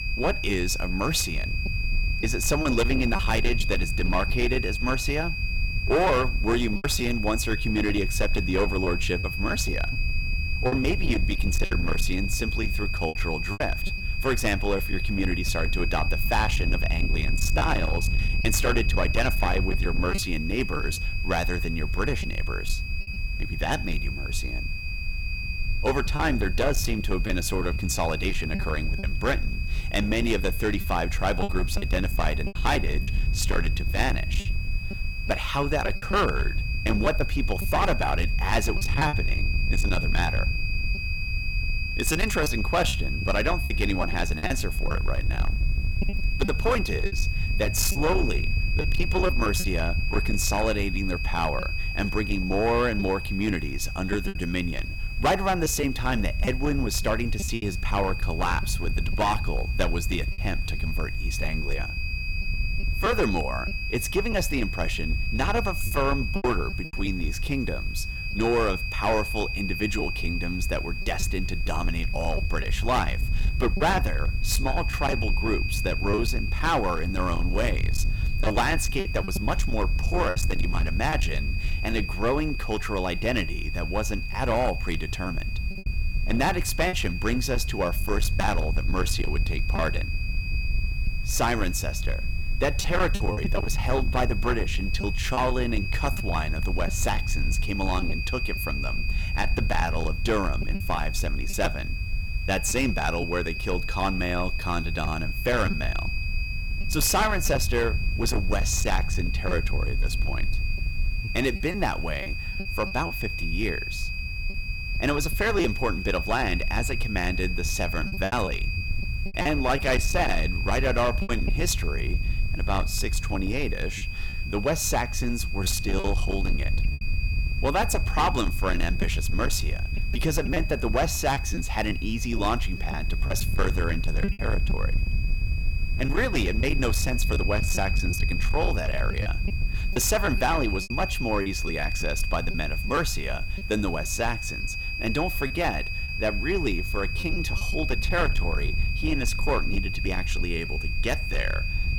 what is a Mercian? Is it someone living in the heightage that is demarcated as Mercia? Or were you Mercian once your community accepted the overlordship of Mercia? Or maybe you'd be considered Mercian simply through cultural drift. For example, if your community started to adopt the fashion of Anglian styles and started to identify with your Mercian neighbors rather than your British neighbors. Maybe that made you Mercian. Over time there does seem to have been a sort of consolidation occurring within Britain and many of the 35 tribal groups identified in the hideage started to vanish. But how that occurred and what the people thought about it as it was happening is another matter. It's an interesting question, but I don't think anyone has an answer for it right now. But the point is that slowly the people of Mercia were consolidating their power and bringing more and more communities under their dominion, right around the same time that Edwin was starting to see his power collapse with the debacle that was the attempt to convert East Anglia. Furthermore, it's giving us the impression not of a firm border between these kingdoms, nor of powerful individual kingdoms that were destined to dominate all British life, but rather small tribal groups that rose in power in their own ways, a landscape that was much more porous than you might imagine, and a growing cultural identity that wasn't at all predetermined. And that expansion brings us to our first battle that Mercia would take part in: Cirencester. That territory that was held by the British until Chalin and Cuthwine of the West Saxons came along and took it from them at the Battle of Durham in 577, that same battle where they killed Conmail, Condadon, and Ferrummail. So, Cirencester was a West Saxon territory at this point, and it had been that way for about 50 years. And it was a fairly important bit of land as it commanded the Severn Valley. And, like I said, right at our point in history, at about 628 ish, the West Saxons were still holding it. Well, that's a problem for an ambitious Mercia, because it meant that the West Saxons had an easy launching pad to press further into their territory. And really, it made no sense for the West Saxons to control that area. The Severn Valley was much more easily accessed by the men of Mercia than the West Saxons. And don't forget that really, for a king to hold a territory, he and his court needed to be actually able to get there.